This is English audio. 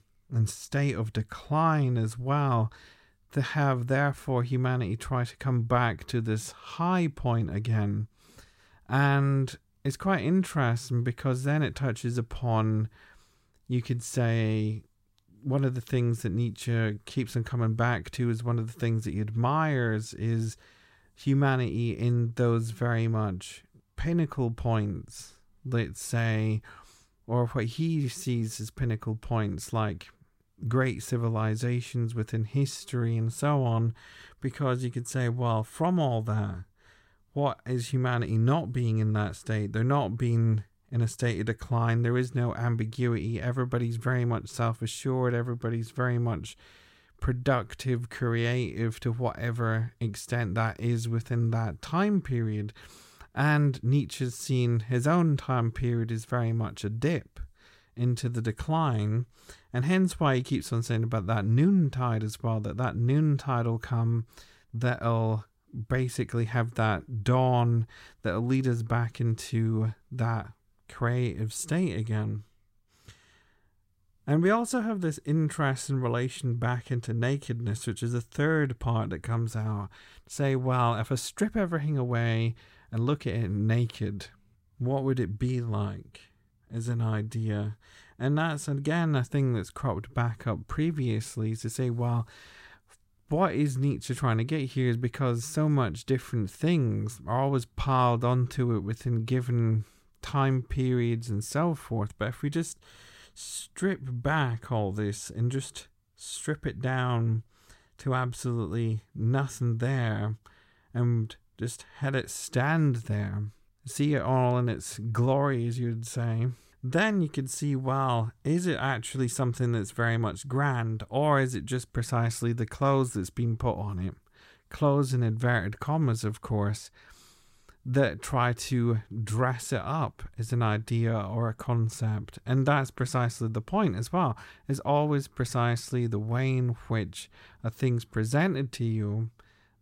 and state of decline as well to have therefore humanity try to come back to this high point again and it's quite interesting because then it touches upon you could say one of the things that Nietzsche keeps on coming back to is one of the things that he admires is humanity in those very much pinnacle points, let's say, or what he sees as pinnacle points, like great civilizations within history and so on, because you could say, Well, from all that what is humanity not being in that state? They're not being in a state of decline. There is no ambiguity. Everybody's very much self-assured. Everybody's very much productive, creative to whatever extent that is within that time period. And Nietzsche's seen his own time period is very much a dip into the decline, and hence why he keeps on saying about that noontide as well that that noontide will come that'll basically have that dawn that'll lead us back into that creative state again. And we also have this interest in relation back into nakedness, which is the third part that comes out. Say, well, if I strip everything away and look at it naked, what would it be like? Is an idea? And that's again a thing that's cropped back up previously, to say, well, what is Nietzsche trying to get here is because so much different things are always piled onto it within given time periods and so forth. But if we just strip back all this and just strip it down to absolutely nothing there and just had it stand there, see it all in its glory, as you'd say. Then you can see, well, is it actually something that's very much grand or is it just precisely the clothes that's been put on it? Clothes in inverted commas, of course, that try to dress it up as an idea or a concept. And that's precisely the point as well. It's always precisely the way in which a thing's presented to you